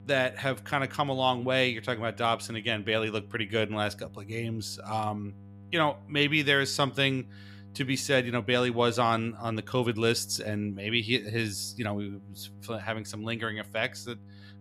that have kind of come a long way, you're talking about Dobson again. Bailey looked pretty good in the last couple of games. Um, You know, maybe there is something. To be said, you know Bailey was on, on the COVID lists, and maybe he his you know he was having some lingering effects that